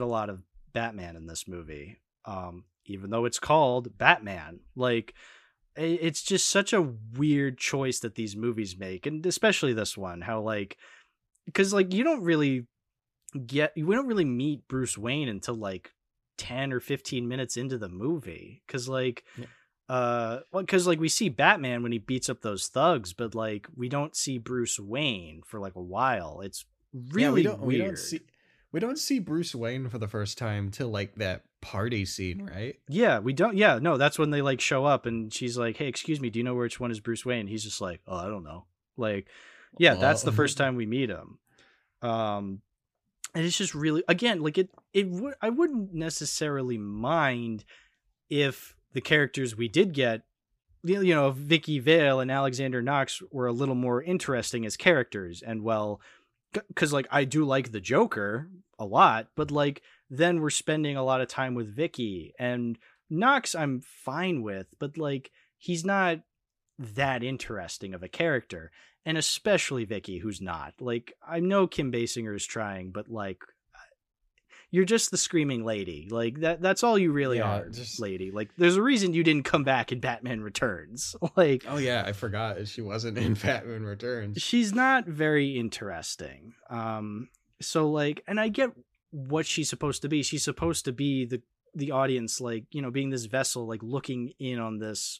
a lot of Batman in this movie, um even though it's called Batman. Like it's just such a weird choice that these movies make, and especially this one. How like cuz like you don't really Get, we don't really meet Bruce Wayne until like 10 or 15 minutes into the movie. Cause, like, yeah. uh, well, cause, like, we see Batman when he beats up those thugs, but like, we don't see Bruce Wayne for like a while. It's really, yeah, we, don't, weird. we don't see, we don't see Bruce Wayne for the first time till like that party scene, right? Yeah, we don't. Yeah, no, that's when they like show up and she's like, Hey, excuse me, do you know which one is Bruce Wayne? He's just like, Oh, I don't know. Like, yeah, that's oh. the first time we meet him. Um, and it's just really again like it it would i wouldn't necessarily mind if the characters we did get you know if vicky vale and alexander knox were a little more interesting as characters and well because c- like i do like the joker a lot but like then we're spending a lot of time with vicky and knox i'm fine with but like he's not that interesting of a character and especially Vicky who's not like i know kim basinger is trying but like you're just the screaming lady like that that's all you really yeah, are just... lady like there's a reason you didn't come back in batman returns like oh yeah i forgot she wasn't in batman returns she's not very interesting um so like and i get what she's supposed to be she's supposed to be the the audience like you know being this vessel like looking in on this